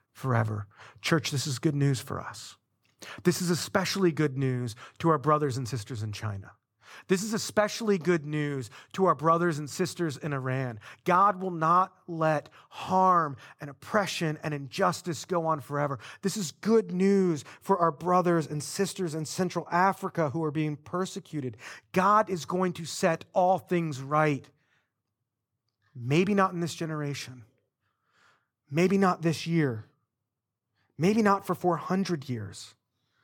forever. Church, this is good news for us. This is especially good news to our brothers and sisters in China. This is especially good news to our brothers and sisters in Iran. God will not let harm and oppression and injustice go on forever. This is good news for our brothers and sisters in Central Africa who are being persecuted. God is going to set all things right. Maybe not in this generation, maybe not this year, maybe not for 400 years.